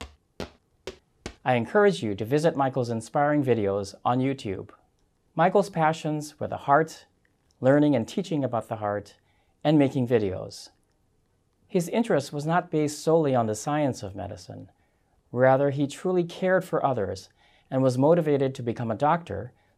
i encourage you to visit michael's inspiring videos on youtube michael's passions were the heart learning and teaching about the heart and making videos his interest was not based solely on the science of medicine rather he truly cared for others and was motivated to become a doctor